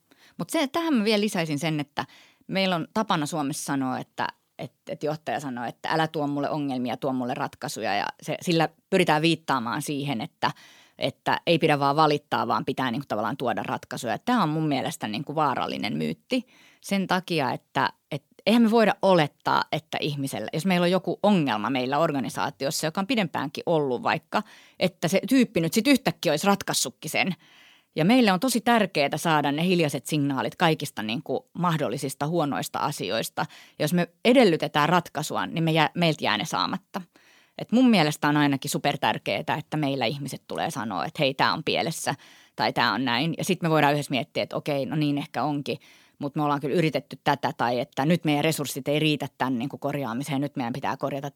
mutta tähän mä vielä lisäisin sen, että meillä on tapana Suomessa sanoa, että, että, että johtaja sanoi, että älä tuo mulle ongelmia, tuo mulle ratkaisuja ja se, sillä pyritään viittaamaan siihen, että että ei pidä vaan valittaa, vaan pitää niinku tavallaan tuoda ratkaisua. Tämä on mun mielestä niinku vaarallinen myytti sen takia, että et, eihän me voida olettaa, että ihmisellä, jos meillä on joku ongelma meillä organisaatiossa, joka on pidempäänkin ollut vaikka, että se tyyppi nyt sitten yhtäkkiä olisi ratkaissutkin sen. Ja meille on tosi tärkeää saada ne hiljaiset signaalit kaikista niinku mahdollisista huonoista asioista. Jos me edellytetään ratkaisua, niin me jää, meiltä jää ne saamatta. Et MUN mielestä on ainakin super tärkeää, että meillä ihmiset tulee sanoa, että hei, tämä on pielessä, tai tämä on näin. Sitten me voidaan yhdessä miettiä, että okei, no niin ehkä onkin mutta me ollaan kyllä yritetty tätä tai että nyt meidän resurssit ei riitä tämän niin kuin korjaamiseen, nyt meidän pitää korjata